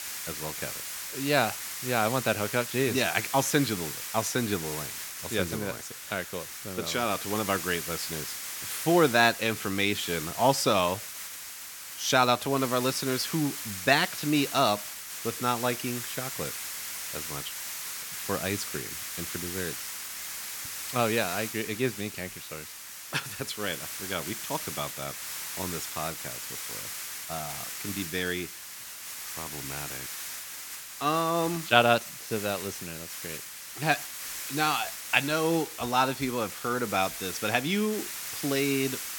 as well, Kevin? Yeah, yeah, I want that hookup. Jeez, yeah, I, I'll send you the I'll send you the link. I'll send, yeah, send you me the me link. That. All right, cool. But shout link. out to one of our great listeners for that information. Also. Shout out to one of our listeners who backed me up with not liking chocolate as much for ice cream and for desserts. Oh yeah, I agree. It gives me canker sores. That's right. I forgot we've talked about that on this podcast before. Uh, it can be very problematic. Um. Shout out to that listener. That's great. Ha- now I know a lot of people have heard about this, but have you played